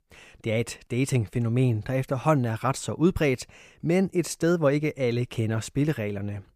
Det er et datingfænomen, der efterhånden er ret så udbredt, men et sted, hvor ikke alle kender spillereglerne.